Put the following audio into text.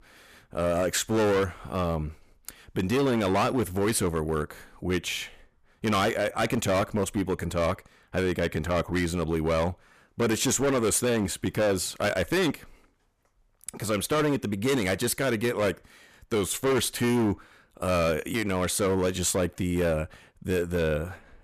explore. Um, been dealing a lot with voiceover work, which, you know, I, I, I can talk, most people can talk. I think I can talk reasonably well, but it's just one of those things because I, I think, because I'm starting at the beginning, I just got to get like, those first two, uh, you know, or so like just like the uh, the the